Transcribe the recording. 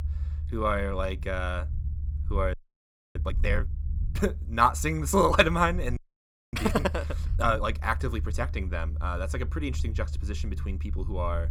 who are like they're not singing this little light of mine and being, uh, like actively protecting them. Uh, that's like a pretty interesting juxtaposition between people who are.